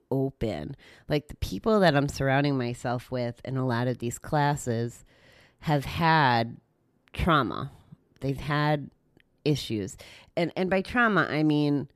open. Like the people that I'm surrounding myself with in a lot of these classes have had trauma they've had issues and, and by trauma i mean